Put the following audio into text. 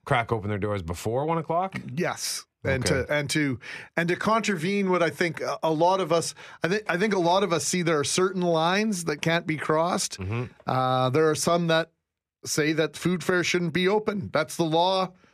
crack open their doors before one o'clock? Yes. And okay. to, and to, and to contravene what I think a lot of us, I think, I think a lot of us see there are certain lines that can't be crossed. Mm-hmm. Uh, there are some that say that food fair shouldn't be open. That's the law.